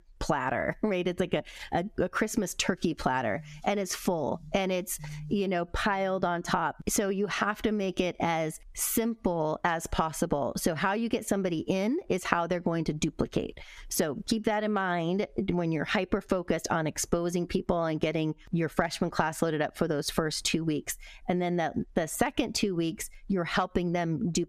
platter right it's like a, a, a christmas turkey platter and it's full and it's you know piled on top so you have to make it as simple as possible so how you get somebody in is how they're going to duplicate so keep that in mind when you're hyper focused on exposing people and getting your freshman class loaded up for those first two weeks and then the, the second two weeks you're helping them